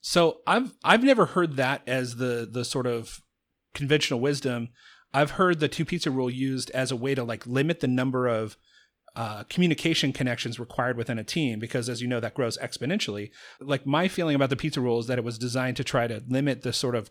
So, I've I've never heard that as the the sort of conventional wisdom. I've heard the two-pizza rule used as a way to like limit the number of uh, communication connections required within a team because, as you know, that grows exponentially. Like, my feeling about the pizza rule is that it was designed to try to limit the sort of